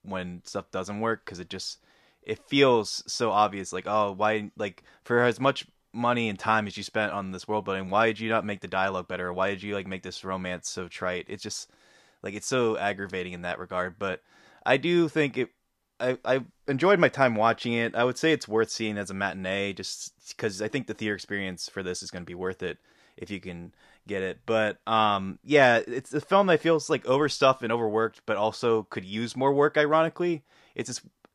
when stuff doesn't work because it just it feels so obvious. Like, oh, why? Like for as much. Money and time as you spent on this world building, why did you not make the dialogue better? Why did you like make this romance so trite? It's just like it's so aggravating in that regard. But I do think it, I, I enjoyed my time watching it. I would say it's worth seeing as a matinee just because I think the theater experience for this is going to be worth it if you can get it. But um yeah, it's a film that feels like overstuffed and overworked, but also could use more work, ironically. It's just